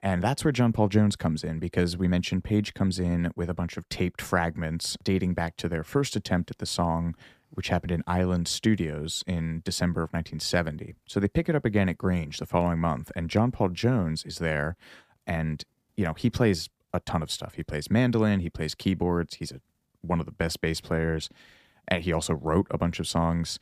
And that's where John Paul Jones comes in because we mentioned Page comes in with a bunch of taped fragments dating back to their first attempt at the song, which happened in Island Studios in December of 1970. So they pick it up again at Grange the following month and John Paul Jones is there. And, you know, he plays a ton of stuff. He plays mandolin, he plays keyboards, he's a, one of the best bass players. And he also wrote a bunch of songs.